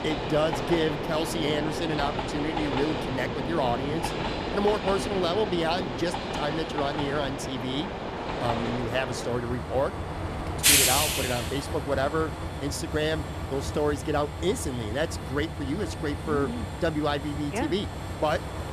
it does give kelsey anderson an opportunity to really connect with your audience on a more personal level beyond just the time that you're on the air on tv Um, when you have a story to report you can tweet it out put it on facebook whatever instagram those stories get out instantly. And that's great for you. It's great for mm-hmm. WIBB TV. Yeah. But